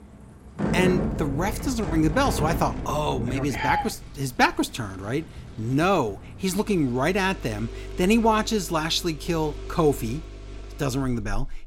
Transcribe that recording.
and the ref doesn't ring the bell. So I thought, oh, maybe okay. his back was his back was turned, right? No, he's looking right at them. Then he watches Lashley kill Kofi. Doesn't ring the bell.